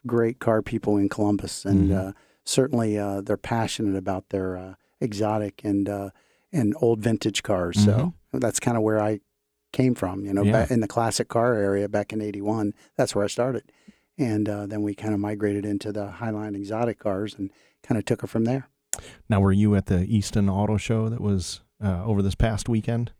great car people in Columbus and mm-hmm. uh, certainly uh, they're passionate about their uh, exotic and uh, and old vintage cars so mm-hmm. that's kind of where I came from you know yeah. back in the classic car area back in 81 that's where i started and uh, then we kind of migrated into the highline exotic cars and kind of took her from there now were you at the easton auto show that was uh, over this past weekend